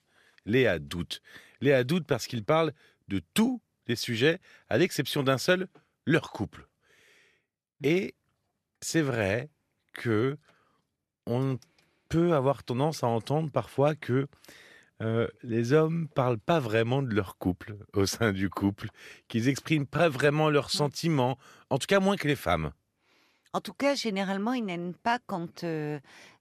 Léa doute. Léa doute parce qu'il parle de tout. Des sujets à l'exception d'un seul leur couple et c'est vrai que on peut avoir tendance à entendre parfois que euh, les hommes parlent pas vraiment de leur couple au sein du couple qu'ils expriment pas vraiment leurs sentiments en tout cas moins que les femmes en tout cas généralement ils n'aiment pas quand euh, euh,